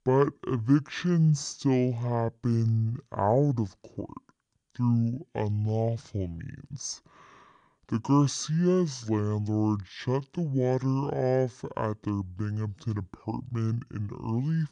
But evictions still happen out of court through unlawful means. The Garcia's landlord shut the water off at their Binghamton apartment in early